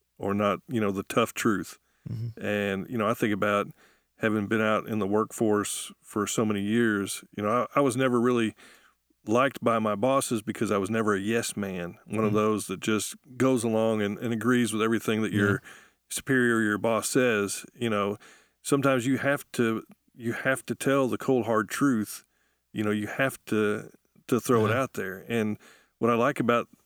or not you know the tough truth? Mm-hmm. And you know, I think about having been out in the workforce for so many years, you know, I, I was never really liked by my bosses because I was never a yes man, one mm-hmm. of those that just goes along and, and agrees with everything that your mm-hmm. superior or your boss says. You know, sometimes you have to you have to tell the cold hard truth. You know, you have to to throw uh-huh. it out there. And what I like about,